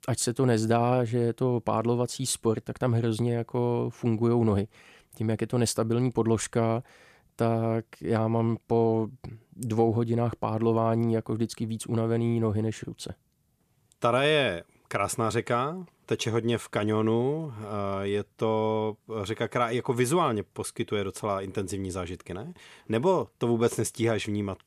ať se to nezdá, že je to pádlovací sport, tak tam hrozně jako fungují nohy. Tím, jak je to nestabilní podložka, tak já mám po dvou hodinách pádlování jako vždycky víc unavený nohy než ruce. Tara je Krásná řeka, teče hodně v kanionu, je to řeka, která jako vizuálně poskytuje docela intenzivní zážitky, ne? Nebo to vůbec nestíháš vnímat,